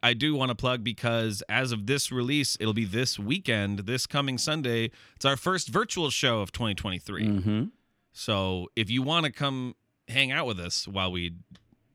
i do want to plug because as of this release it'll be this weekend this coming sunday it's our first virtual show of 2023 mm-hmm. so if you want to come hang out with us while we